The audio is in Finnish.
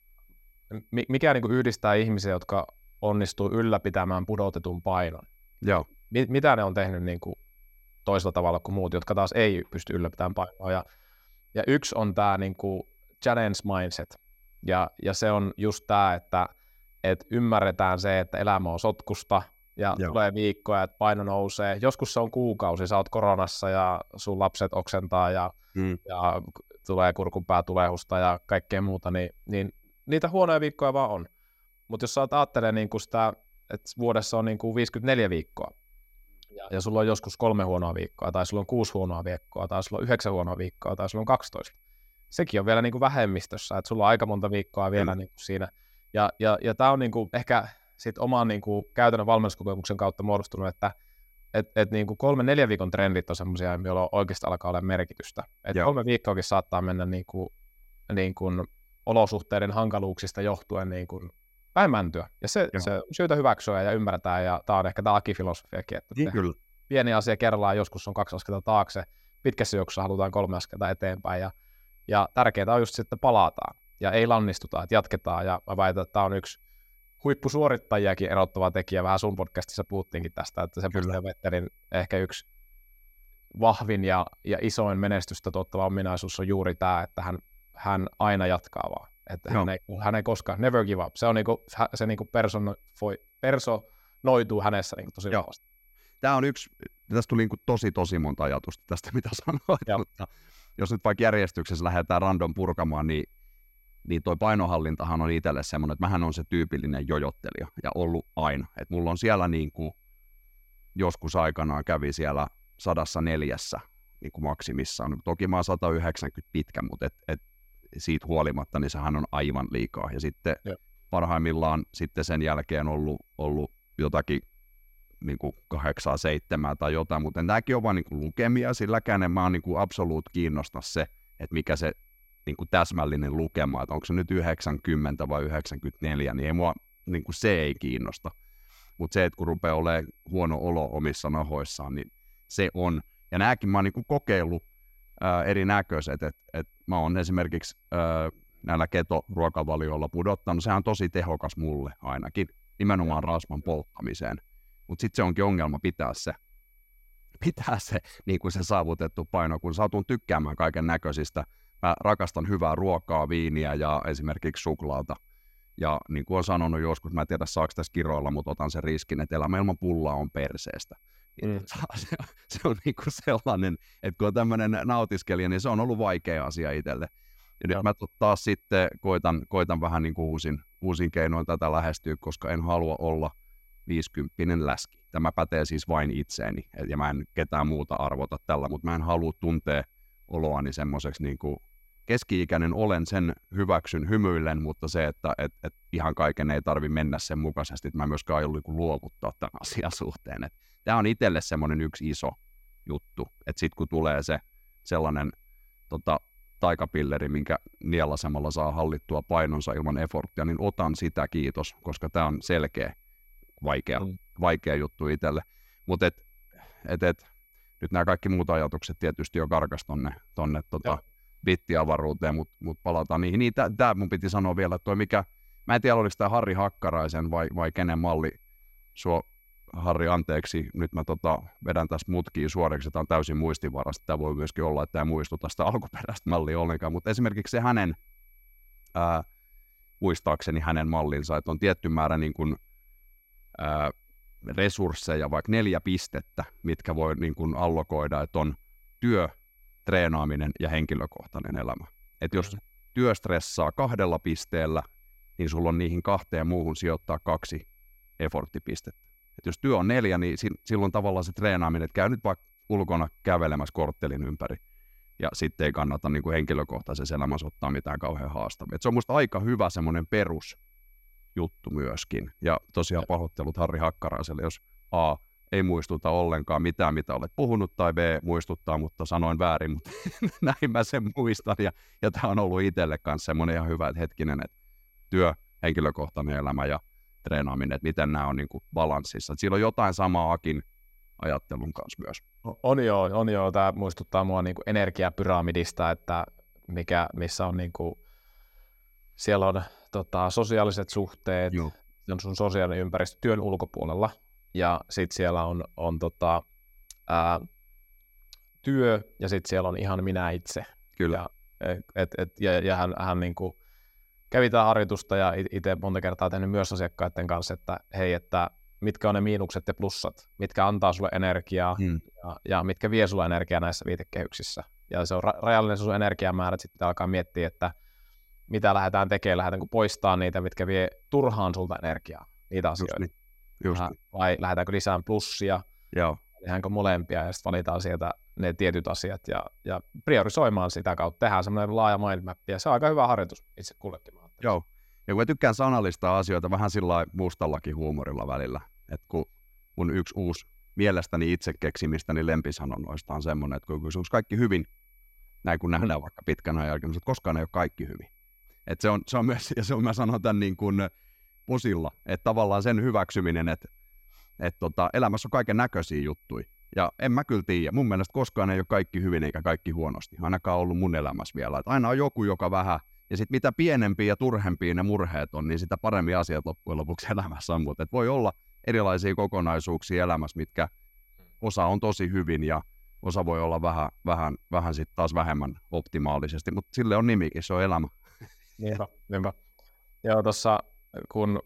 mi, mikä niinku yhdistää ihmisiä, jotka onnistuu ylläpitämään pudotetun painon. Joo mitä ne on tehnyt niin kuin toisella tavalla kuin muut, jotka taas ei pysty ylläpitämään painoa. Ja, ja yksi on tämä niin kuin challenge mindset. Ja, ja, se on just tämä, että, että, ymmärretään se, että elämä on sotkusta ja Joo. tulee viikkoja, että paino nousee. Joskus se on kuukausi, sä oot koronassa ja sun lapset oksentaa ja, hmm. ja tulee kurkunpää tulehusta ja kaikkea muuta, niin, niin niitä huonoja viikkoja vaan on. Mutta jos sä niin sitä, että vuodessa on niin kuin 54 viikkoa, ja. sulla on joskus kolme huonoa viikkoa, tai sulla on kuusi huonoa viikkoa, tai sulla on yhdeksän huonoa viikkoa, tai sulla on kaksitoista. Sekin on vielä niin kuin vähemmistössä, että sulla on aika monta viikkoa vielä mm. niin kuin siinä. Ja, ja, ja tämä on niin kuin ehkä sit oman niin kuin käytännön kautta muodostunut, että et, et niin kuin kolme neljä viikon trendit on sellaisia, joilla oikeastaan alkaa olla merkitystä. Et Joo. kolme viikkoakin saattaa mennä niin kuin, niin kuin olosuhteiden hankaluuksista johtuen niin kuin päin mäntyä. Ja se, se, syytä hyväksyä ja ymmärtää, ja tämä on ehkä tämä akifilosofiakin, että niin, kyllä. pieni asia kerrallaan joskus on kaksi askelta taakse, pitkässä juoksussa halutaan kolme askelta eteenpäin, ja, ja tärkeää on just sitten, että palataan, ja ei lannistuta, että jatketaan, ja mä väitän, että tämä on yksi huippusuorittajiakin erottava tekijä, vähän sun podcastissa puhuttiinkin tästä, että se kyllä. Vettä, ehkä yksi vahvin ja, ja isoin menestystä tuottava ominaisuus on juuri tämä, että hän, hän aina jatkaa vaan että hän ei, hän, ei, koskaan, never give up. Se, on voi, niinku, niinku perso noituu hänessä niinku tosi vahvasti. Tämä on yksi, tästä tuli tosi tosi monta ajatusta tästä, mitä sanoa. jos nyt vaikka järjestyksessä lähdetään random purkamaan, niin, tuo niin toi painohallintahan on itselle sellainen, että mähän on se tyypillinen jojottelija ja ollut aina. että mulla on siellä niinku, joskus aikanaan kävi siellä sadassa neljässä niin maksimissaan. Toki mä oon 190 pitkä, mutta et, et, siitä huolimatta, niin sehän on aivan liikaa. Ja sitten Joo. parhaimmillaan sitten sen jälkeen ollut, ollut jotakin niin kuin 8, 7 tai jotain, mutta nämäkin on vain niin kuin, lukemia silläkään, en mä oon niinku absoluut kiinnosta se, että mikä se niin kuin, täsmällinen lukema, on onko se nyt 90 vai 94, niin, ei mua, niin kuin, se ei kiinnosta. Mutta se, että kun rupeaa olemaan huono olo omissa nohoissaan niin se on. Ja nämäkin mä oon niinku kokeillut Eri näköiset, että et mä oon esimerkiksi ö, näillä keto-ruokavalioilla pudottanut, sehän on tosi tehokas mulle ainakin, nimenomaan rasvan polttamiseen. Mutta sitten se onkin ongelma pitää se, pitää se niin kuin se saavutettu paino, kun saatun tykkäämään kaiken näköisistä. Mä rakastan hyvää ruokaa, viiniä ja esimerkiksi suklaata. Ja niin kuin on sanonut joskus, mä en tiedä tässä kiroilla, mutta otan sen riskin, että elämä ilman pullaa on perseestä. Se on niin kuin sellainen, että kun on tämmöinen nautiskelija, niin se on ollut vaikea asia itselle. Ja, ja nyt mä taas sitten koitan, koitan vähän niin kuin uusin, uusin keinoin tätä lähestyä, koska en halua olla viisikymppinen läski. Tämä pätee siis vain itseeni, ja mä en ketään muuta arvota tällä, mutta mä en halua tuntea oloani semmoiseksi niin kuin keski-ikäinen olen, sen hyväksyn hymyillen, mutta se, että, että, että ihan kaiken ei tarvitse mennä sen mukaisesti, että mä myöskään aion niin luovuttaa tämän asian suhteen tämä on itselle yksi iso juttu, että sitten kun tulee se sellainen tota, taikapilleri, minkä nielasemalla saa hallittua painonsa ilman eforttia, niin otan sitä, kiitos, koska tämä on selkeä, vaikea, mm. vaikea juttu itselle. Mutta et, et, et, nyt nämä kaikki muut ajatukset tietysti jo karkasivat tuonne tonne, tonne tota, bittiavaruuteen, mutta mut palataan niihin. Niin, tämä mun piti sanoa vielä, että toi mikä, mä en tiedä, oliko tämä Harri Hakkaraisen vai, vai kenen malli, Suo, Harri, anteeksi, nyt mä tota, vedän tässä mutkiin suoriksi, että on täysin muistivarasta. Tämä voi myöskin olla, että tämä muistuta tästä alkuperäistä mallia ollenkaan, mutta esimerkiksi se hänen, ää, muistaakseni hänen mallinsa, että on tietty määrä niin kun, ää, resursseja, vaikka neljä pistettä, mitkä voi niin kun, allokoida, että on työ, treenaaminen ja henkilökohtainen elämä. Et jos työ stressaa kahdella pisteellä, niin sulla on niihin kahteen muuhun sijoittaa kaksi efforttipistettä. Et jos työ on neljä, niin si- silloin tavallaan se treenaaminen, että käy nyt vaikka ulkona kävelemässä korttelin ympäri ja sitten ei kannata niinku henkilökohtaisessa elämässä ottaa mitään kauhean haastavia. Se on musta aika hyvä semmoinen perusjuttu myöskin. Ja tosiaan pahoittelut Harri Hakkaraiselle, jos A, ei muistuta ollenkaan mitään, mitä olet puhunut, tai B, muistuttaa, mutta sanoin väärin, mutta näin mä sen muistan. Ja, ja tämä on ollut itselle kanssa semmoinen ihan hyvä et hetkinen että työ, henkilökohtainen elämä ja treenaaminen että miten nämä on niinku balansissa, siellä on jotain samaakin ajattelun kanssa myös. on, on joo, on joo Tämä muistuttaa mua niin kuin, energiapyramidista, että mikä, missä on niin kuin, siellä on tota, sosiaaliset suhteet. Juh. on sun sosiaalinen ympäristö työn ulkopuolella ja sitten siellä on, on tota, ää, työ ja sitten siellä on ihan minä itse. Kyllä. ja, et, et, et, ja, ja hän hän niin kuin, Kevitään harjoitusta ja itse monta kertaa tehnyt myös asiakkaiden kanssa, että hei, että mitkä on ne miinukset ja plussat, mitkä antaa sulle energiaa hmm. ja, ja mitkä vie sulle energiaa näissä viitekehyksissä. Ja se on ra- rajallinen energiamäärä, että sitten alkaa miettiä, että mitä lähdetään tekemään, Lähdetäänkö poistaa niitä, mitkä vie turhaan sulta energiaa. Niitä asioita. Just me. Just me. Vai lähdetäänkö lisää plussia, tehdäänkö molempia ja sitten valitaan sieltä ne tietyt asiat ja, ja priorisoimaan sitä kautta. Tehdään sellainen laaja maininmappi ja se on aika hyvä harjoitus itse kullekin Joo. Ja kun tykkään sanallistaa asioita vähän sillä mustallakin huumorilla välillä, et kun mun yksi uusi mielestäni itse keksimistä, niin lempi on semmoinen, että kun se on kaikki hyvin, näin kun nähdään vaikka pitkän ajan jälkeen, että koskaan ei ole kaikki hyvin. Et se, on, se on, myös, ja se on mä sanon tämän posilla, niin että tavallaan sen hyväksyminen, että, et tota, elämässä on kaiken näköisiä juttuja. Ja en mä kyllä tiedä, mun mielestä koskaan ei ole kaikki hyvin eikä kaikki huonosti. Ainakaan ollut mun elämässä vielä, et aina on joku, joka vähän ja sitten mitä pienempiä ja turhempia ne murheet on, niin sitä paremmin asiat loppujen lopuksi elämässä on. Et voi olla erilaisia kokonaisuuksia elämässä, mitkä osa on tosi hyvin ja osa voi olla vähän, vähän, vähän taas vähemmän optimaalisesti. Mutta sille on nimikin, se on elämä. Niinpä. niinpä. Ja tuossa kun